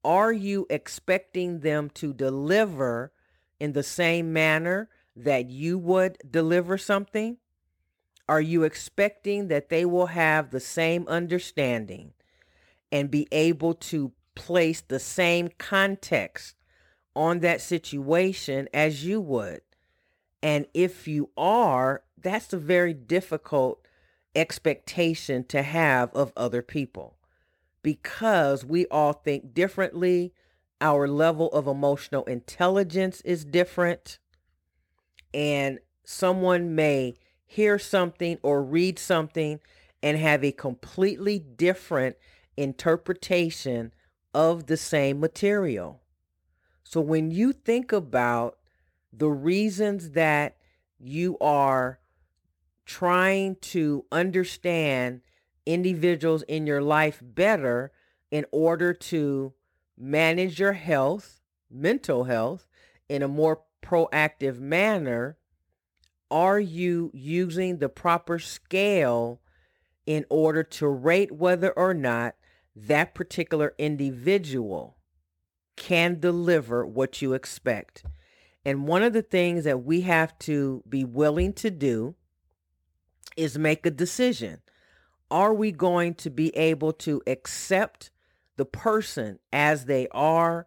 are you expecting them to deliver in the same manner that you would deliver something? Are you expecting that they will have the same understanding and be able to place the same context on that situation as you would? And if you are, that's a very difficult expectation to have of other people because we all think differently. Our level of emotional intelligence is different. And someone may hear something or read something and have a completely different interpretation of the same material. So when you think about the reasons that you are trying to understand individuals in your life better in order to manage your health, mental health in a more proactive manner, are you using the proper scale in order to rate whether or not that particular individual can deliver what you expect? And one of the things that we have to be willing to do is make a decision. Are we going to be able to accept the person as they are